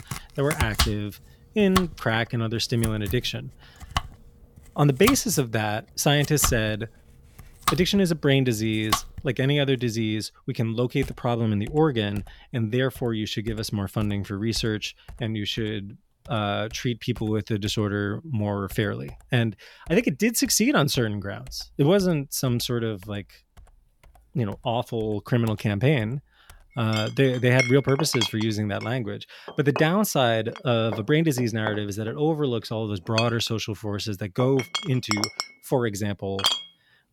that were active in crack and other stimulant addiction. On the basis of that, scientists said addiction is a brain disease. Like any other disease, we can locate the problem in the organ. And therefore, you should give us more funding for research and you should. Uh, treat people with a disorder more fairly. And I think it did succeed on certain grounds. It wasn't some sort of like, you know, awful criminal campaign. Uh, they, they had real purposes for using that language. But the downside of a brain disease narrative is that it overlooks all of those broader social forces that go into, for example,